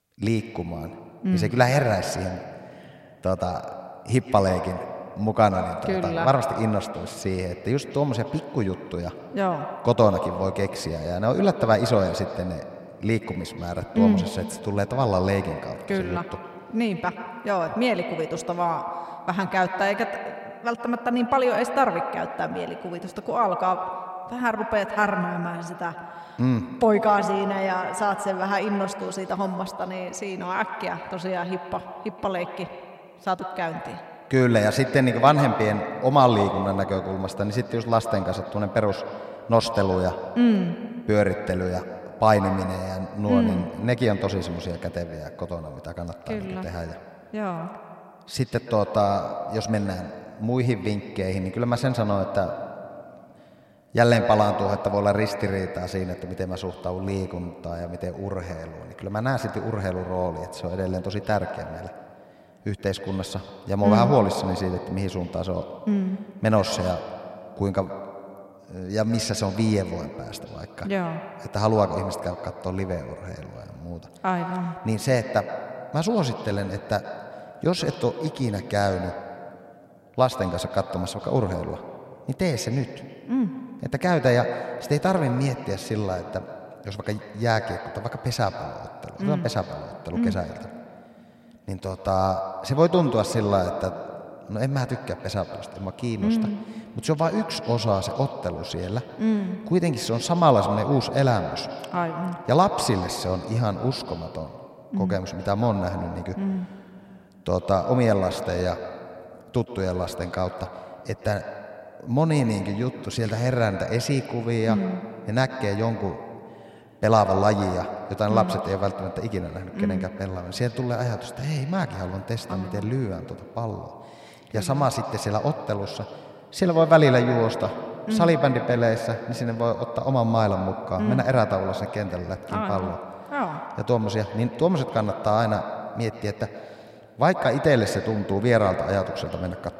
liikkumaan, mm. niin se kyllä heräisi siihen tota, hippaleikin mukana, niin tota, varmasti innostuisi siihen, että just tuommoisia pikkujuttuja Joo. kotonakin voi keksiä ja ne on yllättävän isoja sitten ne liikkumismäärät mm. tuommoisessa, että se tulee tavallaan leikin kautta se juttu. Niinpä. Joo, että mielikuvitusta vaan vähän käyttää, eikä välttämättä niin paljon edes tarvitse käyttää mielikuvitusta, kun alkaa, vähän rupeat härnäämään sitä mm. poikaa siinä ja saat sen vähän innostua siitä hommasta, niin siinä on äkkiä tosiaan hippa, hippaleikki saatu käyntiin. Kyllä, ja sitten niin vanhempien oman liikunnan näkökulmasta, niin sitten just lasten kanssa tuonne perusnostelu ja mm. pyörittely ja painiminen ja nuo, mm. niin nekin on tosi semmoisia käteviä kotona, mitä kannattaa Kyllä. Niin tehdä. Ja... Joo. Sitten tuota, jos mennään muihin vinkkeihin, niin kyllä mä sen sanon, että jälleen palaan tuohon, että voi olla ristiriitaa siinä, että miten mä suhtaudun liikuntaan ja miten urheiluun, niin kyllä mä näen silti urheilun rooli, että se on edelleen tosi tärkeä meillä yhteiskunnassa. Ja mä oon mm. vähän huolissani siitä, että mihin suuntaan se on mm. menossa ja kuinka, ja missä se on viien päästä vaikka. Joo. Että haluaako ihmiset käydä katsomaan live-urheilua ja muuta. Aivan. Niin se, että mä suosittelen, että jos et ole ikinä käynyt lasten kanssa katsomassa vaikka urheilua, niin tee se nyt. Mm. Että käytä ja sitä ei tarvitse miettiä sillä että jos vaikka jääkiekko tai vaikka pesäpalloottelu, mm. vaikka pesäpalloottelu mm. kesäiltä, niin tota, se voi tuntua sillä tavalla, että no en mä tykkää pesäpallosta, en mä kiinnosta. Mm. Mutta se on vain yksi osa se ottelu siellä, mm. kuitenkin se on samalla samanlainen uusi elämys. Aivan. Ja lapsille se on ihan uskomaton mm. kokemus, mitä mä oon nähnyt. Niin kuin, mm. Tuota, omien lasten ja tuttujen lasten kautta, että moni niin kuin juttu sieltä heräntä esikuvia, mm-hmm. ne näkee jonkun pelaavan lajia, jotain mm-hmm. lapset ei ole välttämättä ikinä nähnyt mm-hmm. kenenkään pelaavan, niin siihen tulee ajatus, että ei, mäkin haluan testata, miten lyään tuota palloa. Ja Aivan. sama sitten siellä ottelussa, siellä voi välillä juosta, salibändipeleissä, niin sinne voi ottaa oman mailan mukaan, Aivan. mennä erätaululla sinne kentälle, lätkin palloa. Aivan. Aivan. Ja tuommoisia, niin tuommoiset kannattaa aina miettiä, että vaikka itselle se tuntuu vieraalta ajatukselta mennä